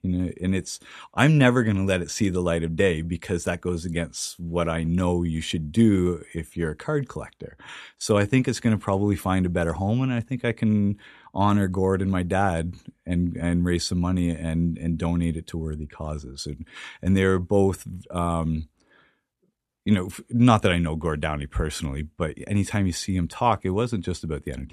know, and it's I'm never gonna let it see the light of day because that goes against what I know you should do if you're a card collector. So I think it's gonna probably find a better home and I think I can honor Gord and my dad and, and raise some money and and donate it to worthy causes. And and they're both um, you know, not that I know Gore Downey personally, but anytime you see him talk, it wasn't just about the